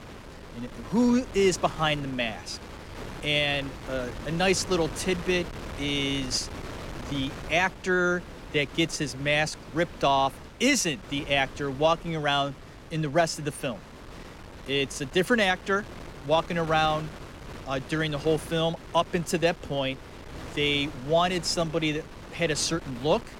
and who is behind the mask and uh, a nice little tidbit is the actor that gets his mask ripped off isn't the actor walking around in the rest of the film. It's a different actor walking around uh, during the whole film up until that point. They wanted somebody that had a certain look